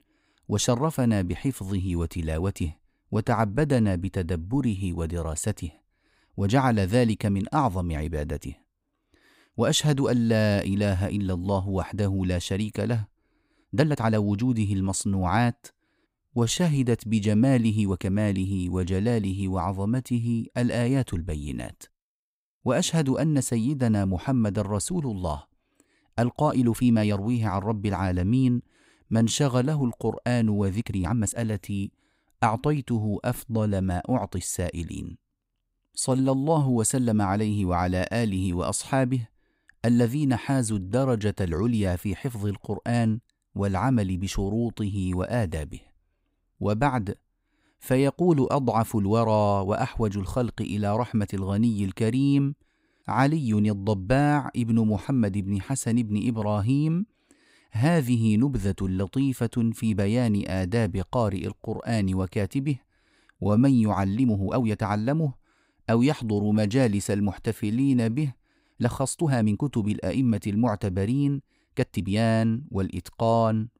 وشرفنا بحفظه وتلاوته وتعبدنا بتدبره ودراسته وجعل ذلك من أعظم عبادته وأشهد أن لا إله إلا الله وحده لا شريك له دلت على وجوده المصنوعات وشهدت بجماله وكماله وجلاله وعظمته الآيات البينات وأشهد أن سيدنا محمد رسول الله القائل فيما يرويه عن رب العالمين من شغله القران وذكري عن مسالتي اعطيته افضل ما اعطي السائلين صلى الله وسلم عليه وعلى اله واصحابه الذين حازوا الدرجه العليا في حفظ القران والعمل بشروطه وادابه وبعد فيقول اضعف الورى واحوج الخلق الى رحمه الغني الكريم علي الضباع بن محمد بن حسن بن ابراهيم هذه نبذه لطيفه في بيان اداب قارئ القران وكاتبه ومن يعلمه او يتعلمه او يحضر مجالس المحتفلين به لخصتها من كتب الائمه المعتبرين كالتبيان والاتقان